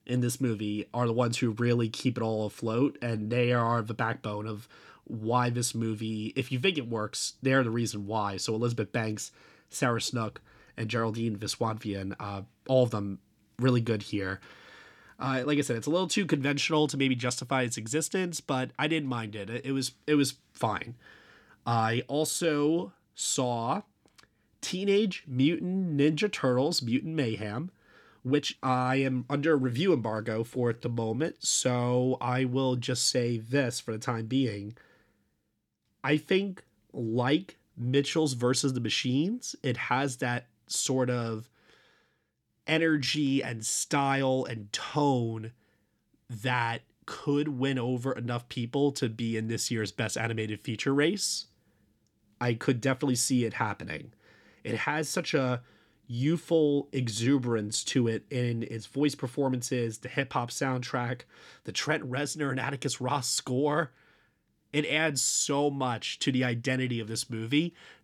in this movie are the ones who really keep it all afloat, and they are the backbone of why this movie, if you think it works, they're the reason why. So Elizabeth Banks. Sarah Snook and Geraldine Viswanathan, uh, all of them, really good here. Uh, like I said, it's a little too conventional to maybe justify its existence, but I didn't mind it. It was it was fine. I also saw Teenage Mutant Ninja Turtles: Mutant Mayhem, which I am under a review embargo for at the moment. So I will just say this for the time being. I think like. Mitchell's versus the Machines, it has that sort of energy and style and tone that could win over enough people to be in this year's best animated feature race. I could definitely see it happening. It has such a youthful exuberance to it in its voice performances, the hip hop soundtrack, the Trent Reznor and Atticus Ross score. It adds so much to the identity of this movie